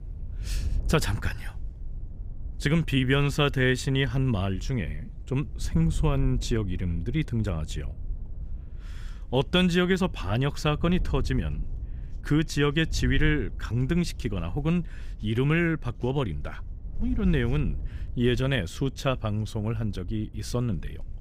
자 잠깐요. 지금 비변사 대신이 한말 중에 좀 생소한 지역 이름들이 등장하지요. 어떤 지역에서 반역 사건이 터지면 그 지역의 지위를 강등시키거나 혹은 이름을 바꾸어 버린다. 뭐 이런 내용은 예전에 수차 방송을 한 적이 있었는데요.